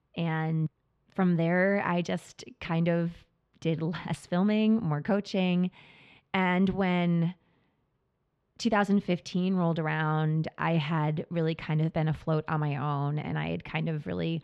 And from there, I just kind of did less filming, more coaching. And when 2015 rolled around, I had really kind of been afloat on my own and I had kind of really